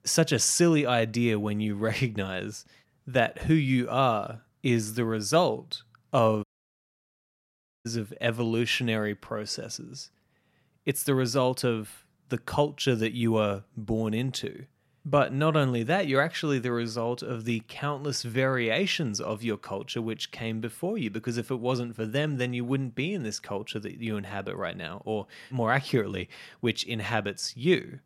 such a silly idea when you recognize that who you are is the result of years of evolutionary processes, it's the result of the culture that you were born into but not only that you're actually the result of the countless variations of your culture which came before you because if it wasn't for them then you wouldn't be in this culture that you inhabit right now or more accurately which inhabits you